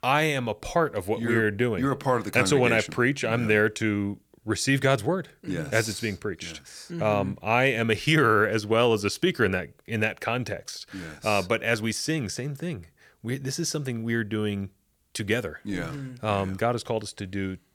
I am a part of what you're, we are doing. You're a part of the. And congregation. so when I preach, I'm yeah. there to receive God's word yes. as it's being preached. Yes. Mm-hmm. Um, I am a hearer as well as a speaker in that in that context. Yes. Uh, but as we sing, same thing. We, this is something we're doing. Together, yeah. mm-hmm. um, yeah. God has called us to do